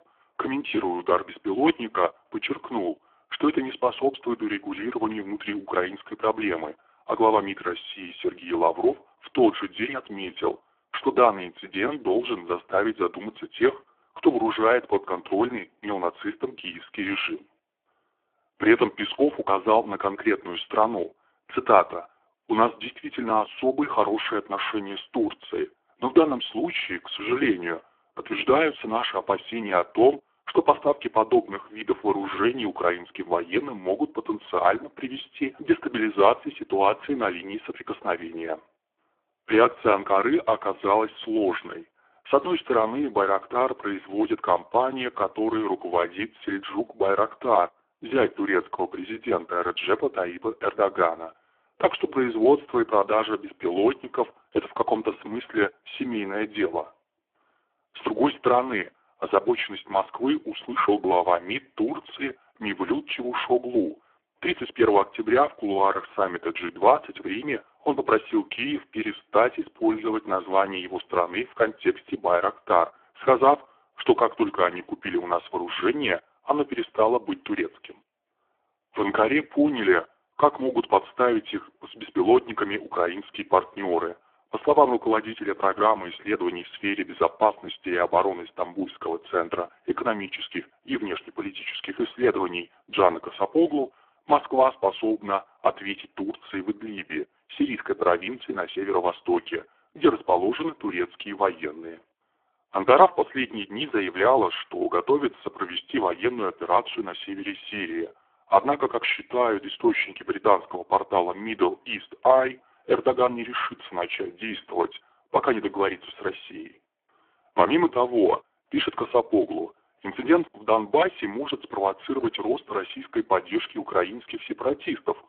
комментируя удар беспилотника, подчеркнул, что это не способствует урегулированию внутриукраинской проблемы, а глава Мид России Сергей Лавров в тот же день отметил, что данный инцидент должен заставить задуматься тех, кто вооружает подконтрольный неонацистам киевский режим. При этом Песков указал на конкретную страну, цитата, «У нас действительно особые хорошие отношения с Турцией, но в данном случае, к сожалению, подтверждаются наши опасения о том, что поставки подобных видов вооружений украинским военным могут потенциально привести к дестабилизации ситуации на линии соприкосновения». Реакция Анкары оказалась сложной. С одной стороны, Байрактар производит компания, которой руководит Сельджук Байрактар, зять турецкого президента Раджепа Таипа Эрдогана. Так что производство и продажа беспилотников – это в каком-то смысле семейное дело. С другой стороны, озабоченность Москвы услышал глава МИД Турции Мивлютчеву Шоглу. 31 октября в кулуарах саммита G20 в Риме он попросил Киев перестать использовать название его страны в контексте «Байрактар», сказав, что как только они купили у нас вооружение, оно перестало быть турецким. В Анкаре поняли, как могут подставить их с беспилотниками украинские партнеры. По словам руководителя программы исследований в сфере безопасности и обороны Стамбульского центра экономических и внешнеполитических исследований Джана Косапоглу, Москва способна ответить Турции в Идлибе, Сирийской провинции на северо-востоке, где расположены турецкие военные. Ангара в последние дни заявляла, что готовится провести военную операцию на севере Сирии. Однако, как считают источники британского портала Middle East Eye, Эрдоган не решится начать действовать, пока не договорится с Россией. Помимо того, пишет Косопоглу, Инцидент в Донбассе может спровоцировать рост российской поддержки украинских сепаратистов